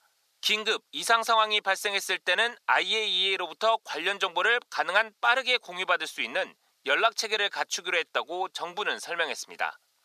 긴급 이상 상황이 발생했을 때는 IAEA로부터 관련 정보를 가능한 빠르게 공유받을 수 있는 연락체계를 갖추기로 했다고 정부는 설명했습니다.